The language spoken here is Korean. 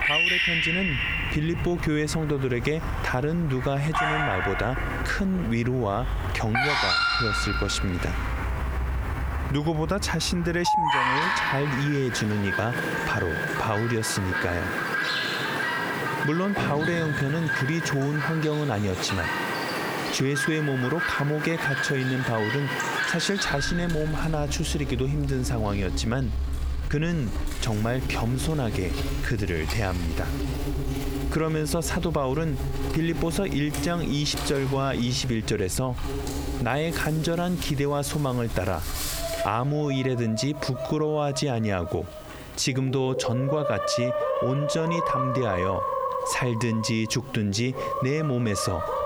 바울의 편지는 빌립보 교회 성도들에게 다른 누가 해주는 말보다 큰 위로와 격려가 되었을 것입니다. 누구보다 자신들의 심정을 잘 이해해 주는 이가 바로 바울이었으니까요. 물론 바울의 형편은 그리 좋은 환경은 아니었지만 죄수의 몸으로 감옥에 갇혀있는 바울은 사실 자신의 몸 하나 추스리기도 힘든 상황이었지만 그는 정말 겸손하게 그들을 대합니다. 그러면서 사도 바울은 빌립보서 1장 20절과 21절에서 나의 간절한 기대와 소망을 따라 아무 일에든지 부끄러워하지 아니하고 지금도 전과 같이 온전히 담대하여 살든지 죽든지 내 몸에서